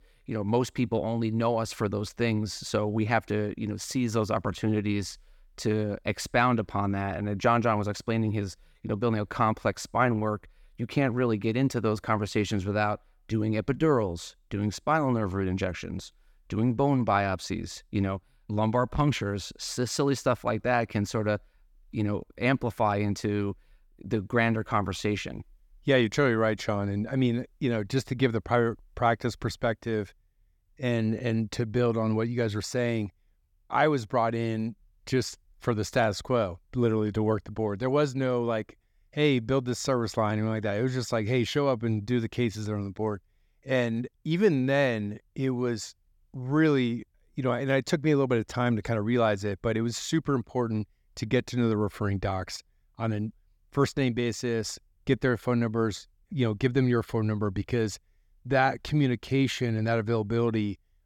you know, most people only know us for those things. So we have to, you know, seize those opportunities to expound upon that. And as John John was explaining his, you know, building a complex spine work, you can't really get into those conversations without doing epidurals, doing spinal nerve root injections, doing bone biopsies, you know, lumbar punctures, s- silly stuff like that can sort of, you know, amplify into, the grander conversation yeah you're totally right sean and i mean you know just to give the prior practice perspective and and to build on what you guys were saying i was brought in just for the status quo literally to work the board there was no like hey build this service line and like that it was just like hey show up and do the cases that are on the board and even then it was really you know and it took me a little bit of time to kind of realize it but it was super important to get to know the referring docs on an first name basis get their phone numbers you know give them your phone number because that communication and that availability